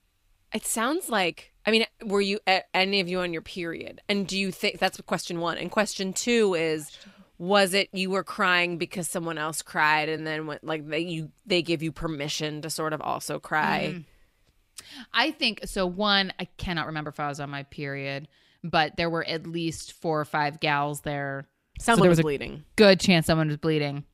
it sounds like I mean, were you any of you on your period? And do you think that's question one? And question two is, was it you were crying because someone else cried, and then went, like they you they give you permission to sort of also cry? Mm-hmm. I think so. One, I cannot remember if I was on my period, but there were at least four or five gals there. Someone so there was, was bleeding. A good chance someone was bleeding,